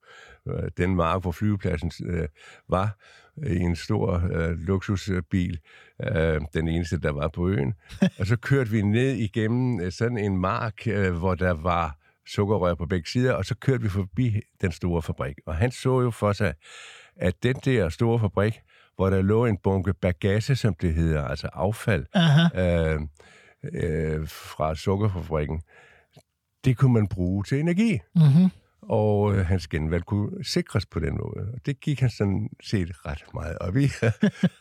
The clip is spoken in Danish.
den mark, hvor flyvepladsen øh, var, i en stor øh, luksusbil. Øh, den eneste, der var på øen. Og så kørte vi ned igennem øh, sådan en mark, øh, hvor der var Sukkerrør på begge sider, og så kørte vi forbi den store fabrik. Og han så jo for sig, at den der store fabrik, hvor der lå en bunke bagasse, som det hedder, altså affald øh, øh, fra sukkerfabrikken, det kunne man bruge til energi. Mm-hmm og hans genvalg kunne sikres på den måde. Det gik han sådan set ret meget op i.